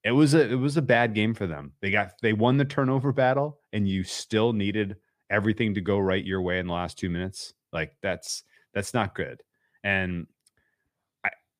it was a it was a bad game for them. They got they won the turnover battle, and you still needed everything to go right your way in the last two minutes. Like that's that's not good. And.